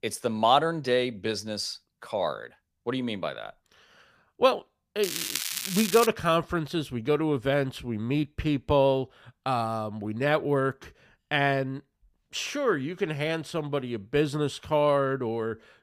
It's the modern day business card. What do you mean by that? Well we go to conferences we go to events we meet people um, we network and sure you can hand somebody a business card or